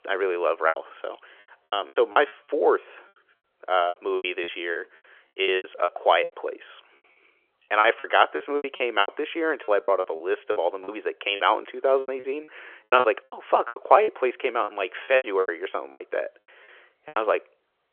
I really love Ralph. So, um, so my fourth, uh, movie this year is A Quiet Place, and I forgot this movie came out this year until I brought up a list of all the movies that came out in 2018, and I was like, oh fuck, A Quiet Place came out in like February or something like that, and I was like,